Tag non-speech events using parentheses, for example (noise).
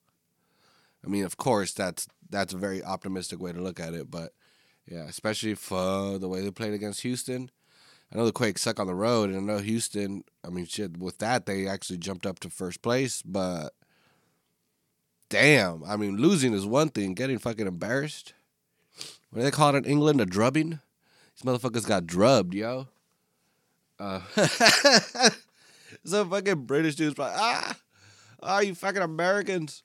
I mean, of course, that's that's a very optimistic way to look at it, but yeah, especially for the way they played against Houston. I know the Quakes suck on the road and I know Houston, I mean, shit, with that they actually jumped up to first place, but damn, I mean, losing is one thing, getting fucking embarrassed what do they call it in England? A drubbing? These motherfuckers got drubbed, yo. Uh (laughs) Some fucking British dudes but ah, oh, you fucking Americans.